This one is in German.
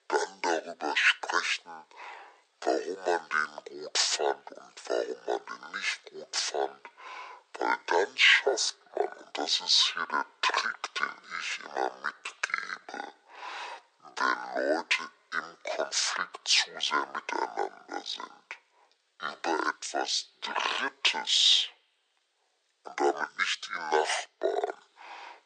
dann darüber sprechen, warum man den gut fand und warum man den nicht gut fand. Weil dann schafft man, und das ist hier der Trick, den ich immer mitgebe, wenn Leute im Konflikt zu sehr miteinander sind, über etwas Drittes, und damit nicht die Nachbarn,